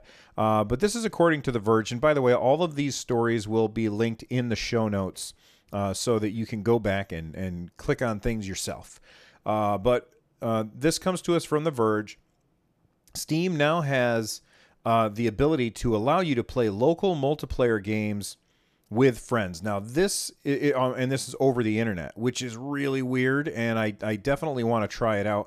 Uh, but this is according to The Verge. And by the way, all of these stories will be linked in the show notes uh, so that you can go back and, and click on things yourself. Uh, but uh, this comes to us from The Verge. Steam now has uh, the ability to allow you to play local multiplayer games. With friends now, this it, it, uh, and this is over the internet, which is really weird, and I, I definitely want to try it out.